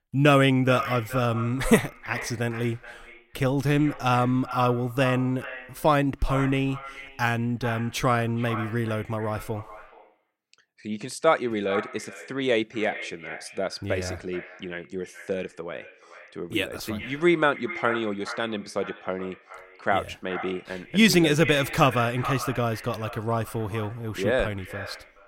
Knowing that I've um accidentally killed him. Um, I will then find pony and um try and maybe reload my rifle. So you can start your reload. It's a three AP action that so that's yeah. basically, you know, you're a third of the way to a reload. Yeah, so right. you remount your pony or you're standing beside your pony, crouch yeah. maybe and, and Using that. it as a bit of cover in case the guy's got like a rifle, he'll he'll shoot yeah. pony first.